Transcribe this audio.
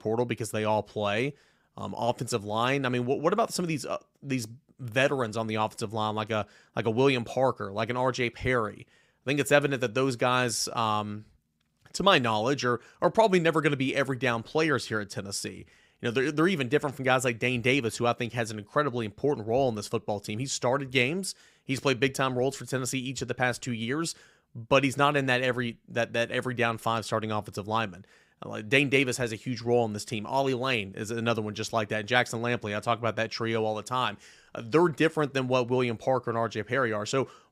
because they all play. Um, offensive line. I mean, what, what about some of these uh, these veterans on the offensive line, like a like a William Parker, like an R.J. Perry? I think it's evident that those guys. Um, to my knowledge, are are probably never going to be every down players here at Tennessee. You know, they're, they're even different from guys like Dane Davis, who I think has an incredibly important role in this football team. He's started games, he's played big time roles for Tennessee each of the past two years, but he's not in that every that that every down five starting offensive lineman. Dane Davis has a huge role in this team. Ollie Lane is another one just like that. Jackson Lampley, I talk about that trio all the time. They're different than what William Parker and R.J. Perry are. So,